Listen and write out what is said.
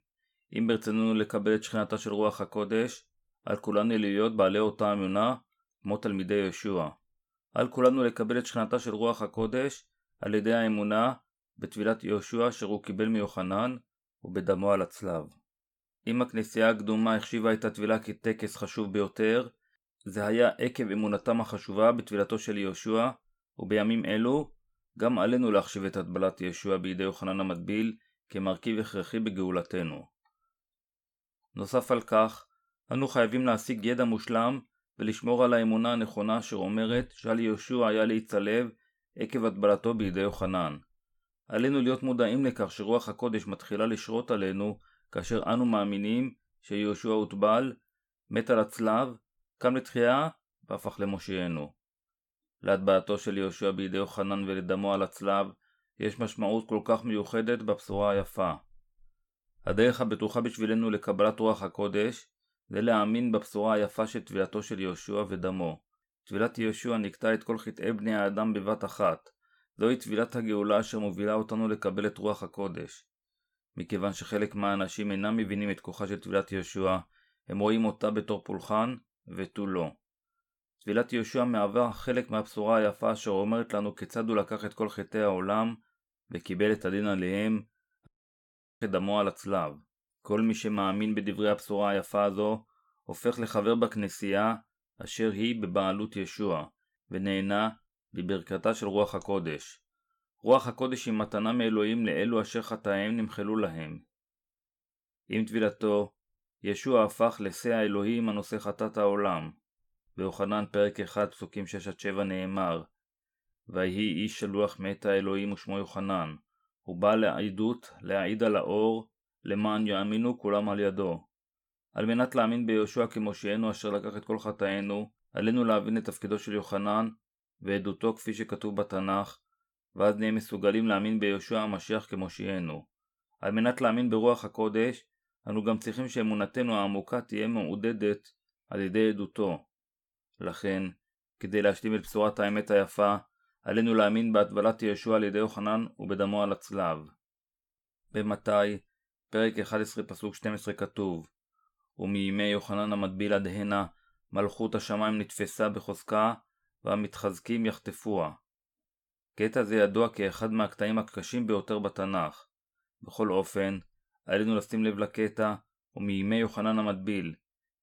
אם ברציננו לקבל את שכינתה של רוח הקודש, על כולנו להיות בעלי אותה אמונה כמו תלמידי יהושע. על כולנו לקבל את שכינתה של רוח הקודש על ידי האמונה בתבילת יהושע אשר הוא קיבל מיוחנן ובדמו על הצלב. אם הכנסייה הקדומה החשיבה את התבילה כטקס חשוב ביותר, זה היה עקב אמונתם החשובה בתבילתו של יהושע, ובימים אלו גם עלינו להחשיב את הדבלת יהושע בידי יוחנן המטביל כמרכיב הכרחי בגאולתנו. נוסף על כך, אנו חייבים להשיג ידע מושלם ולשמור על האמונה הנכונה אשר אומרת שעל יהושע היה להיצלב עקב הדבלתו בידי יוחנן. עלינו להיות מודעים לכך שרוח הקודש מתחילה לשרות עלינו כאשר אנו מאמינים שיהושע הוטבל, מת על הצלב, קם לתחייה והפך למשיענו. להטבעתו של יהושע בידי יוחנן ולדמו על הצלב, יש משמעות כל כך מיוחדת בבשורה היפה. הדרך הבטוחה בשבילנו לקבלת רוח הקודש זה להאמין בבשורה היפה של שתבילתו של יהושע ודמו. תבילת יהושע נקטה את כל חטאי בני האדם בבת אחת. זוהי טבילת הגאולה אשר מובילה אותנו לקבל את רוח הקודש. מכיוון שחלק מהאנשים אינם מבינים את כוחה של טבילת יהושע, הם רואים אותה בתור פולחן, ותו לא. טבילת יהושע מהווה חלק מהבשורה היפה אשר אומרת לנו כיצד הוא לקח את כל חטאי העולם וקיבל את הדין עליהם ששפך את דמו על הצלב. כל מי שמאמין בדברי הבשורה היפה הזו, הופך לחבר בכנסייה אשר היא בבעלות ישוע, ונהנה בברכתה של רוח הקודש. רוח הקודש היא מתנה מאלוהים לאלו אשר חטאיהם נמחלו להם. עם תבילתו, ישוע הפך לשה האלוהים הנושא חטאת העולם. ביוחנן פרק 1 פסוקים 6-7 נאמר, ויהי איש שלוח מתה אלוהים ושמו יוחנן, הוא בא לעדות להעיד על האור, למען יאמינו כולם על ידו. על מנת להאמין ביהושע כמשענו אשר לקח את כל חטאינו, עלינו להבין את תפקידו של יוחנן, ועדותו כפי שכתוב בתנ״ך, ואז נהיה מסוגלים להאמין ביהושע המשיח כמו כמושיענו. על מנת להאמין ברוח הקודש, אנו גם צריכים שאמונתנו העמוקה תהיה מעודדת על ידי עדותו. לכן, כדי להשלים את בשורת האמת היפה, עלינו להאמין בהתבלת יהושע על ידי יוחנן ובדמו על הצלב. במתי, פרק 11 פסוק 12 כתוב, ומימי יוחנן המטביל עד הנה, מלכות השמיים נתפסה בחוזקה, והמתחזקים יחטפוה. קטע זה ידוע כאחד מהקטעים הקשים ביותר בתנ״ך. בכל אופן, עלינו לשים לב לקטע, ומימי יוחנן המטביל,